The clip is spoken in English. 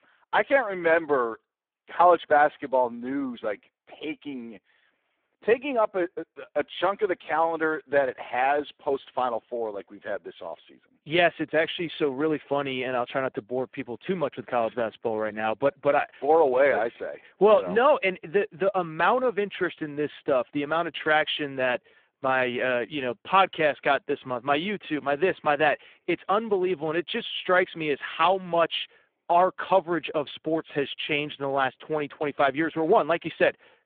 I can't remember college basketball news like taking taking up a, a chunk of the calendar that it has post final four like we've had this offseason yes it's actually so really funny and i'll try not to bore people too much with college basketball right now but but i bore away but, i say well you know. no and the the amount of interest in this stuff the amount of traction that my uh you know podcast got this month my youtube my this my that it's unbelievable and it just strikes me as how much our coverage of sports has changed in the last 20 25 years or one like you said